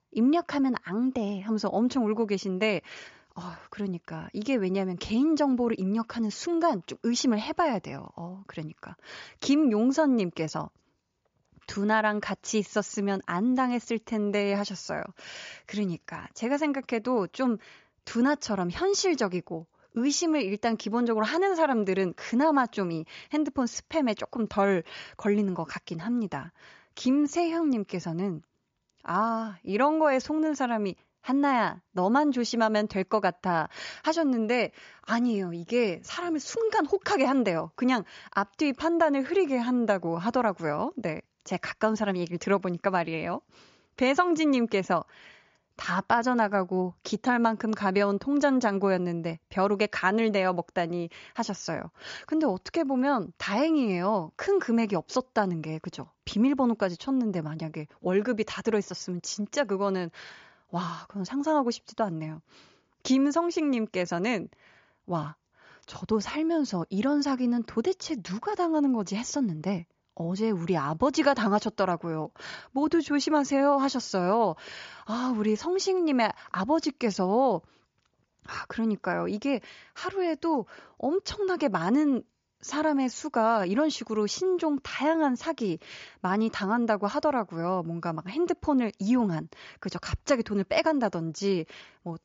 입력하면 앙대 하면서 엄청 울고 계신데, 어, 그러니까. 이게 왜냐하면 개인정보를 입력하는 순간 좀 의심을 해봐야 돼요. 어, 그러니까. 김용선님께서 두나랑 같이 있었으면 안 당했을 텐데 하셨어요. 그러니까. 제가 생각해도 좀 두나처럼 현실적이고 의심을 일단 기본적으로 하는 사람들은 그나마 좀이 핸드폰 스팸에 조금 덜 걸리는 것 같긴 합니다. 김세형님께서는 아, 이런 거에 속는 사람이 한나야. 너만 조심하면 될것 같아. 하셨는데 아니에요. 이게 사람을 순간 혹하게 한대요. 그냥 앞뒤 판단을 흐리게 한다고 하더라고요. 네. 제 가까운 사람 얘기를 들어보니까 말이에요. 배성진님께서 다 빠져나가고 기타 만큼 가벼운 통장 잔고였는데 벼룩에 간을 내어 먹다니 하셨어요. 근데 어떻게 보면 다행이에요. 큰 금액이 없었다는 게 그죠? 비밀번호까지 쳤는데 만약에 월급이 다 들어 있었으면 진짜 그거는 와, 그건 상상하고 싶지도 않네요. 김성식 님께서는 와, 저도 살면서 이런 사기는 도대체 누가 당하는 거지 했었는데 어제 우리 아버지가 당하셨더라고요. 모두 조심하세요. 하셨어요. 아, 우리 성식님의 아버지께서, 아, 그러니까요. 이게 하루에도 엄청나게 많은 사람의 수가 이런 식으로 신종 다양한 사기 많이 당한다고 하더라고요. 뭔가 막 핸드폰을 이용한, 그죠? 갑자기 돈을 빼간다든지,